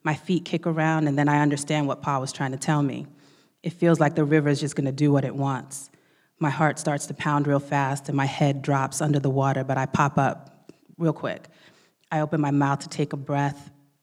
My feet kick around, and then I understand what Pa was trying to tell me. It feels like the river is just gonna do what it wants. My heart starts to pound real fast, and my head drops under the water, but I pop up real quick. I open my mouth to take a breath